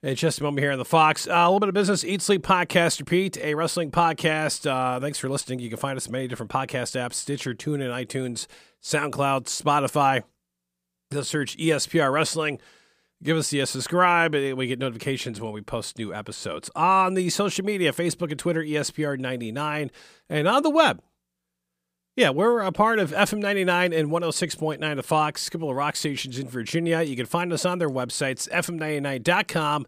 Hey just a moment here on the Fox. Uh, a little bit of business Eat Sleep Podcast repeat, a wrestling podcast. Uh, thanks for listening. You can find us in many different podcast apps, Stitcher, TuneIn, iTunes, SoundCloud, Spotify. Just search ESPR wrestling. Give us the uh, subscribe and we get notifications when we post new episodes. On the social media, Facebook and Twitter ESPR99 and on the web yeah, we're a part of FM99 and 106.9 The Fox, a couple of rock stations in Virginia. You can find us on their websites, fm99.com,